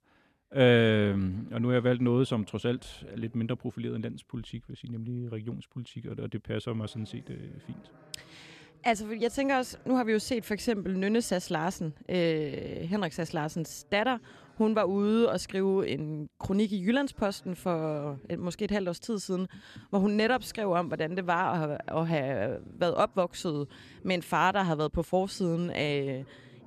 Uh, og nu har jeg valgt noget, som trods alt er lidt mindre profileret end landspolitik, vil jeg sige, nemlig regionspolitik, og det passer mig sådan set uh, fint. Altså, jeg tænker også, nu har vi jo set for eksempel Nynne Sass Larsen, øh, Henrik Sass Larsens datter. Hun var ude og skrive en kronik i Jyllandsposten for et, måske et halvt års tid siden, hvor hun netop skrev om, hvordan det var at, at have været opvokset med en far, der har været på forsiden af...